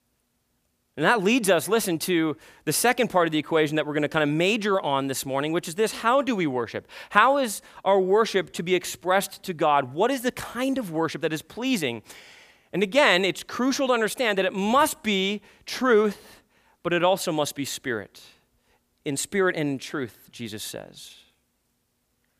And that leads us, listen, to the second part of the equation that we're going to kind of major on this morning, which is this how do we worship? How is our worship to be expressed to God? What is the kind of worship that is pleasing? And again, it's crucial to understand that it must be truth, but it also must be spirit. In spirit and in truth, Jesus says.